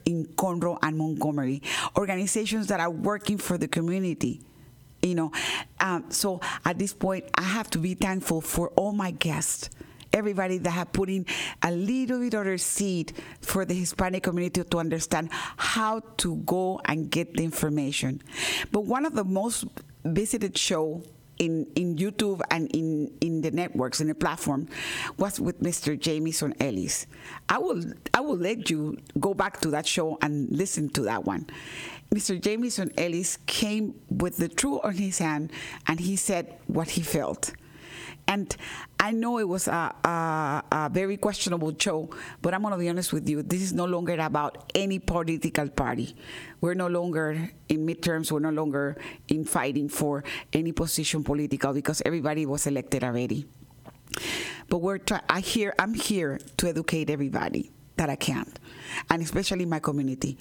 in Conroe and Montgomery. Organizations that are working for the community, you know. Um, so at this point i have to be thankful for all my guests everybody that have put in a little bit of their seed for the hispanic community to understand how to go and get the information but one of the most visited show in in youtube and in in the networks in the platform was with mr jamison ellis I will i will let you go back to that show and listen to that one mr. jameson ellis came with the truth on his hand and he said what he felt. and i know it was a, a, a very questionable show, but i'm going to be honest with you. this is no longer about any political party. we're no longer in midterms. we're no longer in fighting for any position political because everybody was elected already. but we're try- I hear, i'm here to educate everybody that i can, and especially my community